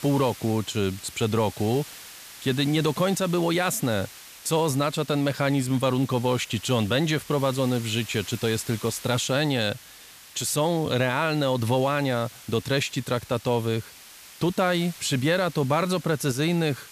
pół roku czy sprzed roku, kiedy nie do końca było jasne, co oznacza ten mechanizm warunkowości: czy on będzie wprowadzony w życie, czy to jest tylko straszenie, czy są realne odwołania do treści traktatowych. Tutaj przybiera to bardzo precyzyjnych